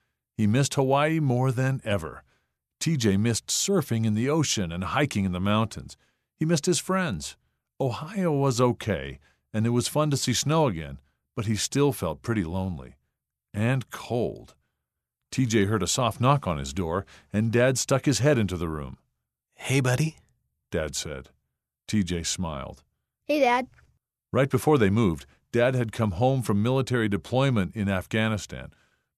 He missed Hawaii more than ever. TJ missed surfing in the ocean and hiking in the mountains. He missed his friends. Ohio was okay, and it was fun to see snow again, but he still felt pretty lonely. And cold. TJ heard a soft knock on his door, and Dad stuck his head into the room. Hey, buddy, Dad said. TJ smiled. Hey, Dad. Right before they moved, Dad had come home from military deployment in Afghanistan.